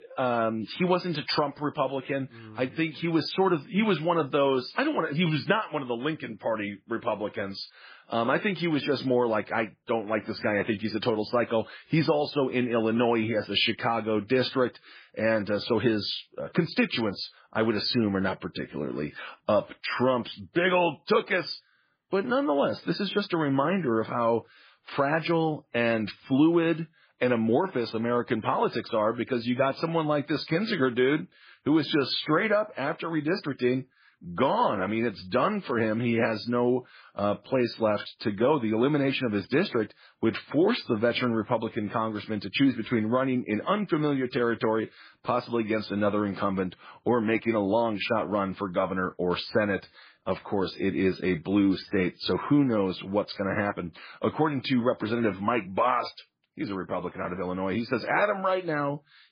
he wasn't a trump republican. Mm-hmm. i think he was sort of, he was one of those. i don't want to, he was not one of the lincoln party republicans. Um, i think he was just more like, i don't like this guy. i think he's a total psycho. he's also in illinois. he has a chicago district. and uh, so his uh, constituents, i would assume, are not particularly up, trump's big old us. but nonetheless, this is just a reminder of how fragile and fluid and amorphous American politics are because you got someone like this Kinziger dude who is just straight up after redistricting gone. I mean, it's done for him. He has no uh, place left to go. The elimination of his district would force the veteran Republican congressman to choose between running in unfamiliar territory, possibly against another incumbent, or making a long shot run for governor or Senate. Of course, it is a blue state. So who knows what's going to happen? According to Representative Mike Bost he's a republican out of illinois he says adam right now